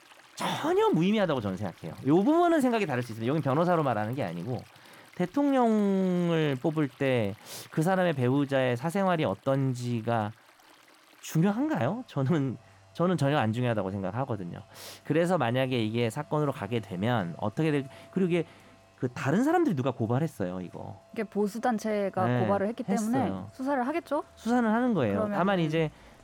전혀 무의미하다고 저는 생각해요. 요 부분은 생각이 다를 수 있습니다. 여긴 변호사로 말하는 게 아니고 대통령을 뽑을 때그 사람의 배우자의 사생활이 어떤지가 중요한가요? 저는 저는 전혀 안 중요하다고 생각하거든요. 그래서 만약에 이게 사건으로 가게 되면 어떻게 될, 그리고 이게 그, 다른 사람들이 누가 고발했어요, 이거. 이게 보수단체가 네, 고발을 했기 했어. 때문에 수사를 하겠죠? 수사는 하는 거예요. 다만, 이제,